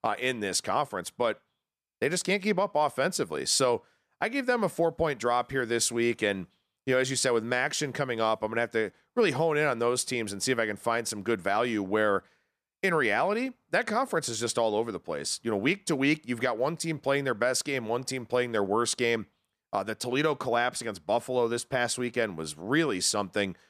uh, in this conference, but they just can't keep up offensively. So, I gave them a four point drop here this week. And, you know, as you said, with Maxion coming up, I'm going to have to really hone in on those teams and see if I can find some good value. Where in reality, that conference is just all over the place. You know, week to week, you've got one team playing their best game, one team playing their worst game. Uh, the Toledo collapse against Buffalo this past weekend was really something.